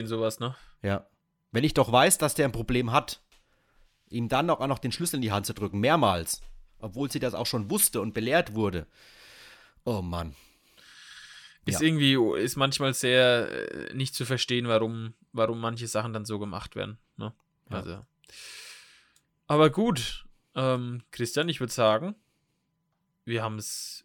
sowas, ne? Ja. Wenn ich doch weiß, dass der ein Problem hat, ihm dann auch noch den Schlüssel in die Hand zu drücken, mehrmals, obwohl sie das auch schon wusste und belehrt wurde. Oh Mann. ist ja. irgendwie ist manchmal sehr äh, nicht zu verstehen, warum warum manche Sachen dann so gemacht werden. Ne? Ja. Also. Aber gut, ähm, Christian, ich würde sagen, wir haben es